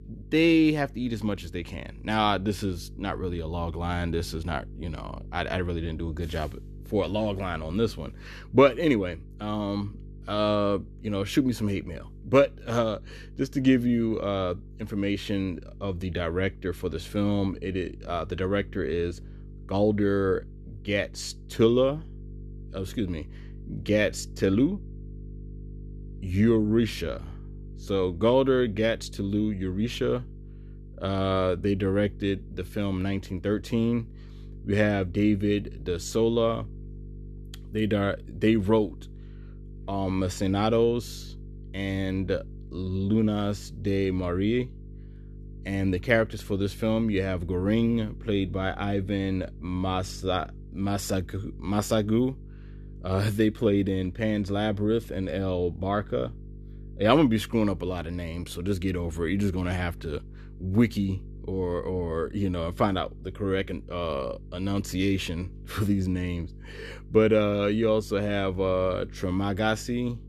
they have to eat as much as they can now this is not really a log line this is not you know I, I really didn't do a good job for a log line on this one but anyway um uh you know shoot me some hate mail but uh just to give you uh information of the director for this film it is, uh the director is galder gats tula oh, excuse me gats telu yurisha so, Golder gets to Lou Eureka. Uh, they directed the film 1913. We have David de Sola. They di- they wrote um, Senados and Lunas de Marie. And the characters for this film you have Goring, played by Ivan Masa- Masa- Masagu. Uh, they played in Pan's Labyrinth and El Barca. Yeah, i'm gonna be screwing up a lot of names so just get over it you're just gonna have to wiki or or you know find out the correct uh annunciation for these names but uh you also have uh tremagasi